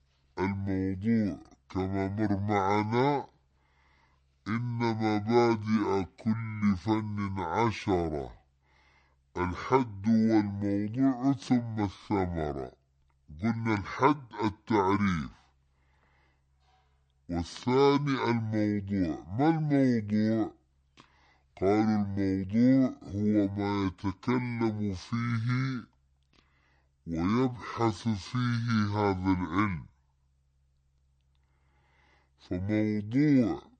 الموضوع كما مر معنا إن مبادئ كل فن عشره الحد والموضوع ثم الثمره قلنا الحد التعريف والثاني الموضوع ما الموضوع؟ قالوا الموضوع هو ما يتكلم فيه ويبحث فيه هذا العلم فموضوع